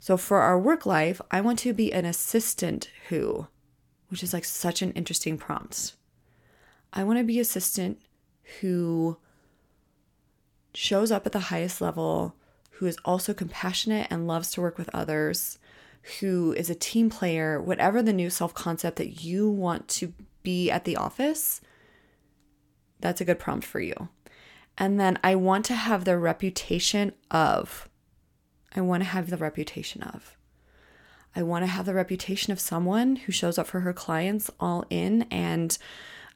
So for our work life, I want to be an assistant who which is like such an interesting prompt. I want to be an assistant who shows up at the highest level, who is also compassionate and loves to work with others, who is a team player, whatever the new self concept that you want to be at the office, that's a good prompt for you. And then I want to have the reputation of, I want to have the reputation of, I want to have the reputation of someone who shows up for her clients all in and